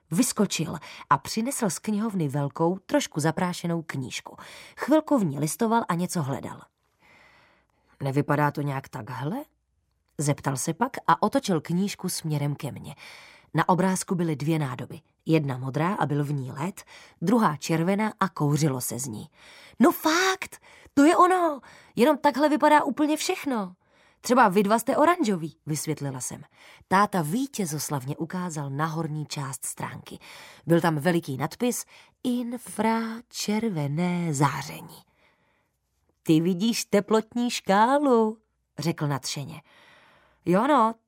vyskočil a přinesl z knihovny velkou, trošku zaprášenou knížku. Chvilku v ní listoval a něco hledal. Nevypadá to nějak takhle? Zeptal se pak a otočil knížku směrem ke mně. Na obrázku byly dvě nádoby. Jedna modrá a byl v ní led, druhá červená a kouřilo se z ní. No fakt, to je ono, jenom takhle vypadá úplně všechno. Třeba vy dva jste oranžový, vysvětlila jsem. Táta vítězoslavně ukázal nahorní část stránky. Byl tam veliký nadpis, červené záření. Ty vidíš teplotní škálu, řekl nadšeně. Jo, no,